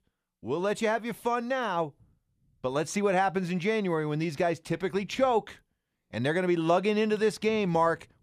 we'll let you have your fun now but let's see what happens in january when these guys typically choke and they're going to be lugging into this game mark